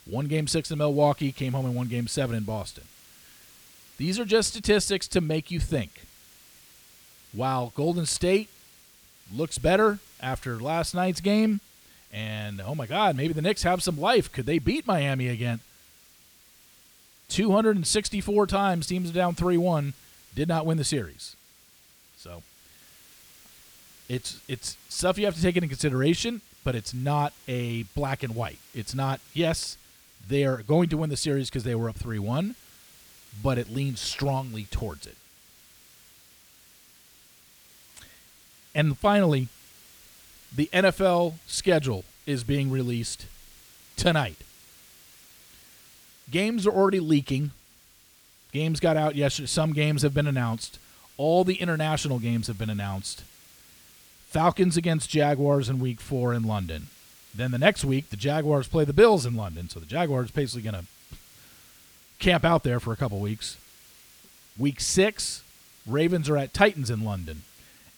One game six in Milwaukee, came home in one game seven in Boston. These are just statistics to make you think. While Golden State looks better after last night's game, and oh my God, maybe the Knicks have some life. Could they beat Miami again? 264 times teams are down 3 1, did not win the series. So it's, it's stuff you have to take into consideration, but it's not a black and white. It's not, yes. They are going to win the series because they were up 3 1, but it leans strongly towards it. And finally, the NFL schedule is being released tonight. Games are already leaking. Games got out yesterday. Some games have been announced, all the international games have been announced. Falcons against Jaguars in week four in London. Then the next week, the Jaguars play the Bills in London. So the Jaguars basically going to camp out there for a couple weeks. Week six, Ravens are at Titans in London,